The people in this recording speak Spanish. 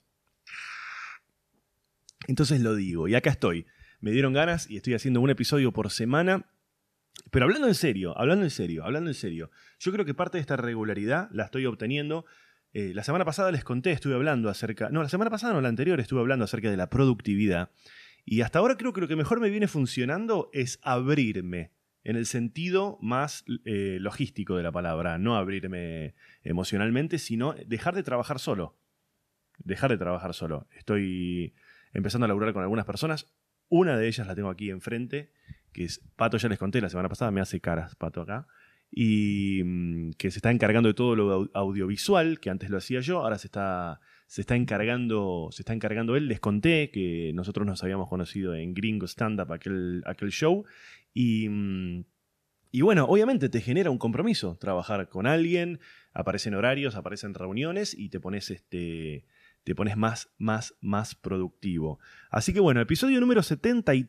entonces lo digo y acá estoy. Me dieron ganas y estoy haciendo un episodio por semana, pero hablando en serio, hablando en serio, hablando en serio. Yo creo que parte de esta regularidad la estoy obteniendo. Eh, La semana pasada les conté, estuve hablando acerca. No, la semana pasada no, la anterior estuve hablando acerca de la productividad. Y hasta ahora creo que lo que mejor me viene funcionando es abrirme, en el sentido más eh, logístico de la palabra. No abrirme emocionalmente, sino dejar de trabajar solo. Dejar de trabajar solo. Estoy empezando a laburar con algunas personas. Una de ellas la tengo aquí enfrente, que es Pato. Ya les conté la semana pasada, me hace caras, Pato, acá y um, que se está encargando de todo lo audio- audiovisual, que antes lo hacía yo, ahora se está, se, está encargando, se está encargando él, les conté que nosotros nos habíamos conocido en gringo stand-up, aquel, aquel show, y, um, y bueno, obviamente te genera un compromiso trabajar con alguien, aparecen horarios, aparecen reuniones y te pones este... Te pones más, más, más productivo. Así que bueno, episodio número